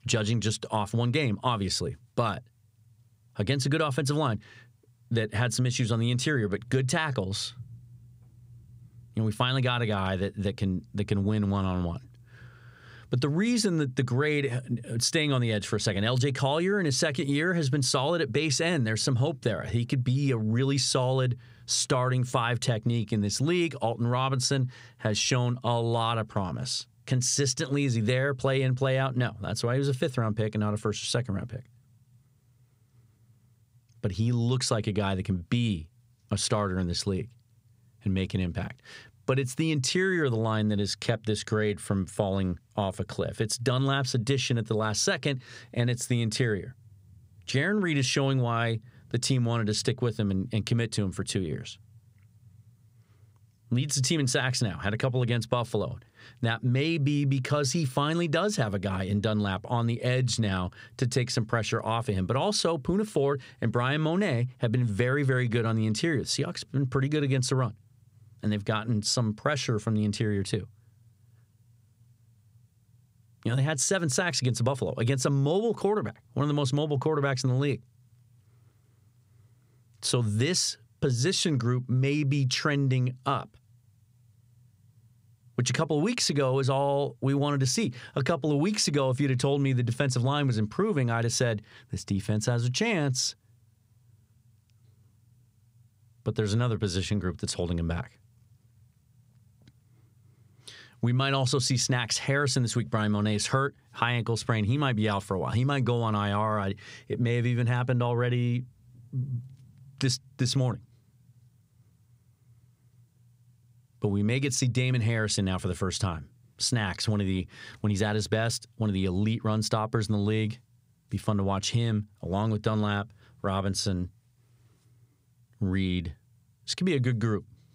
judging just off one game, obviously. But against a good offensive line that had some issues on the interior, but good tackles, you know, we finally got a guy that that can that can win one on one. But the reason that the grade, staying on the edge for a second, LJ Collier in his second year has been solid at base end. There's some hope there. He could be a really solid starting five technique in this league. Alton Robinson has shown a lot of promise. Consistently, is he there? Play in, play out? No. That's why he was a fifth round pick and not a first or second round pick. But he looks like a guy that can be a starter in this league and make an impact. But it's the interior of the line that has kept this grade from falling. Off a cliff. It's Dunlap's addition at the last second, and it's the interior. Jaron Reed is showing why the team wanted to stick with him and, and commit to him for two years. Leads the team in sacks now, had a couple against Buffalo. That may be because he finally does have a guy in Dunlap on the edge now to take some pressure off of him. But also, Puna Ford and Brian Monet have been very, very good on the interior. The Seahawks have been pretty good against the run, and they've gotten some pressure from the interior too. You know, they had seven sacks against the Buffalo, against a mobile quarterback, one of the most mobile quarterbacks in the league. So, this position group may be trending up, which a couple of weeks ago is all we wanted to see. A couple of weeks ago, if you'd have told me the defensive line was improving, I'd have said, This defense has a chance. But there's another position group that's holding him back. We might also see Snacks Harrison this week. Brian Monet is hurt, high ankle sprain. He might be out for a while. He might go on IR. It may have even happened already this this morning. But we may get to see Damon Harrison now for the first time. Snacks, one of the when he's at his best, one of the elite run stoppers in the league. Be fun to watch him along with Dunlap, Robinson, Reed. This could be a good group.